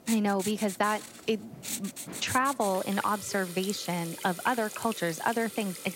I know because that it, travel and observation of other cultures, other things,